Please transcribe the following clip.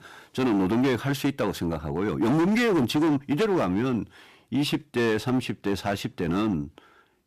음. 저는 노동계획 할수 있다고 생각하고요. 연금계획은 지금 이대로 가면 20대, 30대, 40대는